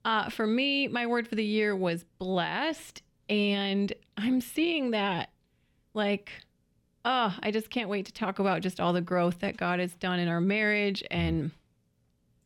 Uh, for me, my word for the year was blessed. And I'm seeing that. Like, oh, I just can't wait to talk about just all the growth that God has done in our marriage. And